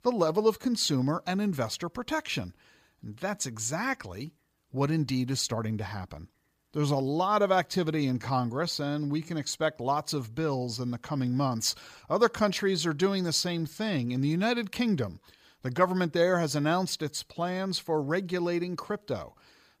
the level of consumer and investor protection, and that's exactly what indeed is starting to happen. There's a lot of activity in Congress and we can expect lots of bills in the coming months. Other countries are doing the same thing in the United Kingdom. The government there has announced its plans for regulating crypto.